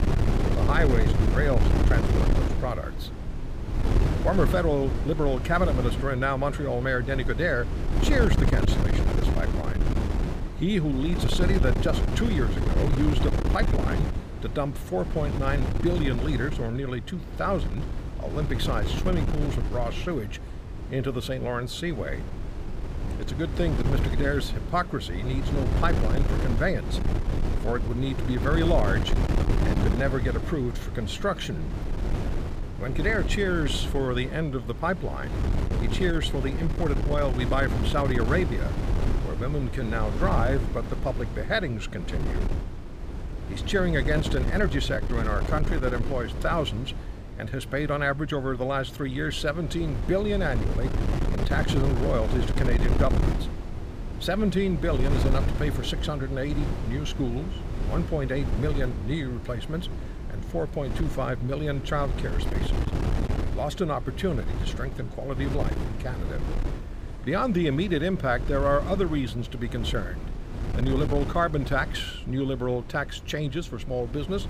or the highways and rails that transport those products. Former federal Liberal cabinet minister and now Montreal Mayor Denis Coderre cheers the cancellation of this pipeline. He, who leads a city that just two years ago used a pipeline to dump 4.9 billion liters, or nearly 2,000, Olympic-sized swimming pools of raw sewage into the St. Lawrence Seaway. It's a good thing that Mr. Kader's hypocrisy needs no pipeline for conveyance, for it would need to be very large and could never get approved for construction. When Kader cheers for the end of the pipeline, he cheers for the imported oil we buy from Saudi Arabia, where women can now drive but the public beheadings continue. He's cheering against an energy sector in our country that employs thousands. And has paid on average over the last three years 17 billion annually in taxes and royalties to Canadian governments. 17 billion is enough to pay for six hundred and eighty new schools, one point eight million knee replacements, and four point two five million child care spaces. We've lost an opportunity to strengthen quality of life in Canada. Beyond the immediate impact, there are other reasons to be concerned. A new liberal carbon tax, new liberal tax changes for small business.